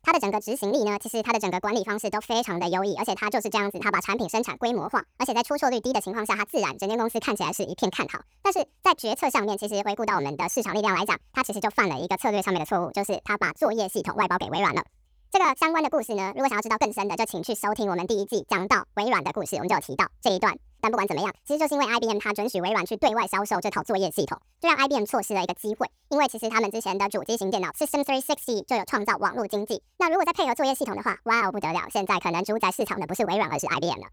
它的整个执行力呢，其实它的整个管理方式都非常的优异，而且它就是这样子，它把产品生产规模化，而且在出错率低的情况下，它自然整间公司看起来是一片看好。但是在决策上面，其实回顾到我们的市场力量来讲。他其实就犯了一个策略上面的错误，就是他把作业系统外包给微软了。这个相关的故事呢，如果想要知道更深的，就请去收听我们第一季讲到微软的故事，我们就有提到这一段。但不管怎么样，其实就是因为 IBM 他准许微软去对外销售这套作业系统，就让 IBM 错失了一个机会。因为其实他们之前的主机型电脑 System 360就有创造网络经济，那如果再配合作业系统的话，哇、wow, 哦不得了！现在可能主宰市场的不是微软，而是 IBM 了